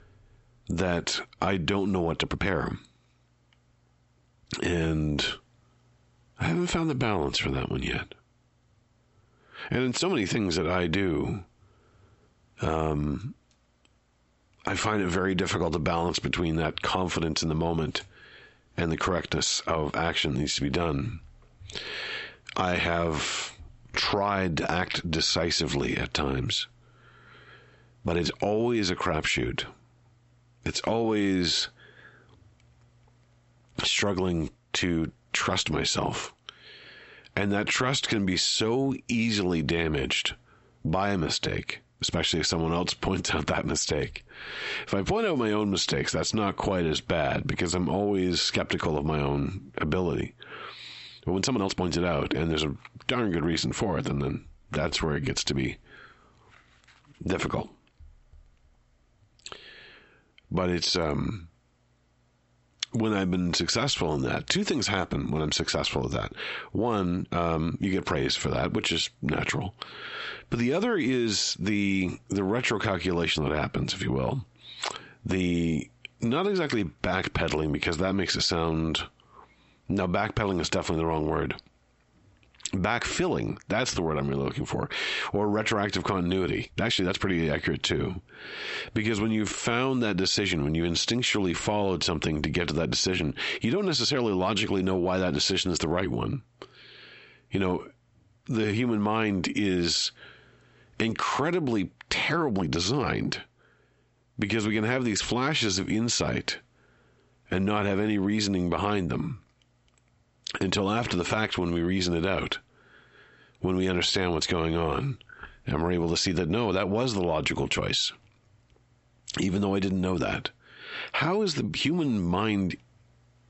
that I don't know what to prepare. And I haven't found the balance for that one yet. And in so many things that I do, um, I find it very difficult to balance between that confidence in the moment and the correctness of action that needs to be done. I have tried to act decisively at times, but it's always a crapshoot. It's always struggling to trust myself. And that trust can be so easily damaged by a mistake, especially if someone else points out that mistake. If I point out my own mistakes, that's not quite as bad because I'm always skeptical of my own ability. But when someone else points it out, and there's a darn good reason for it, then that's where it gets to be difficult. But it's um, when I've been successful in that. Two things happen when I'm successful at that. One, um, you get praise for that, which is natural. But the other is the the retro calculation that happens, if you will. The not exactly backpedaling, because that makes it sound. Now, backpedaling is definitely the wrong word. Backfilling, that's the word I'm really looking for. Or retroactive continuity. Actually, that's pretty accurate too. Because when you've found that decision, when you instinctually followed something to get to that decision, you don't necessarily logically know why that decision is the right one. You know, the human mind is incredibly, terribly designed because we can have these flashes of insight. And not have any reasoning behind them until after the fact, when we reason it out, when we understand what's going on, and we're able to see that no, that was the logical choice. Even though I didn't know that, how is the human mind